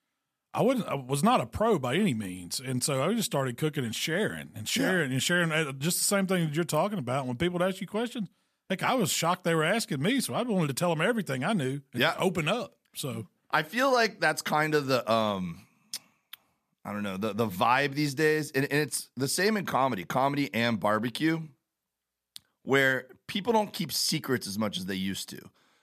i wasn't i was not a pro by any means and so i just started cooking and sharing and sharing yeah. and sharing just the same thing that you're talking about when people would ask you questions like i was shocked they were asking me so i wanted to tell them everything i knew and yeah open up so i feel like that's kind of the um i don't know the, the vibe these days and, and it's the same in comedy comedy and barbecue where people don't keep secrets as much as they used to